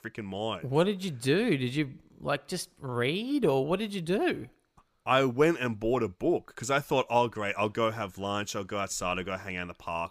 freaking mind. What did you do? Did you like just read or what did you do? I went and bought a book because I thought, "Oh great, I'll go have lunch, I'll go outside, I'll go hang out in the